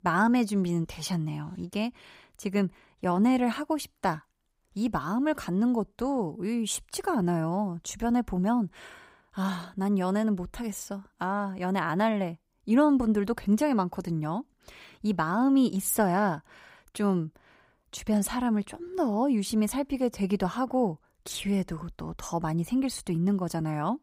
마음의 준비는 되셨네요 이게 지금 연애를 하고 싶다. 이 마음을 갖는 것도 쉽지가 않아요. 주변에 보면, 아, 난 연애는 못하겠어. 아, 연애 안 할래. 이런 분들도 굉장히 많거든요. 이 마음이 있어야 좀 주변 사람을 좀더 유심히 살피게 되기도 하고, 기회도 또더 많이 생길 수도 있는 거잖아요.